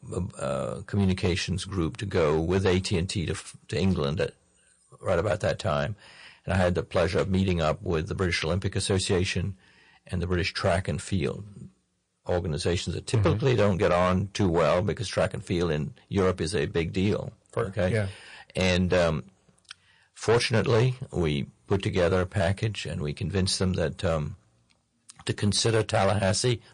a communications group to go with AT&T to, to England at right about that time. And I had the pleasure of meeting up with the British Olympic Association and the British track and field organizations that typically mm-hmm. don't get on too well because track and field in Europe is a big deal, for, okay? Yeah. And um, fortunately, we put together a package and we convinced them that um, to consider Tallahassee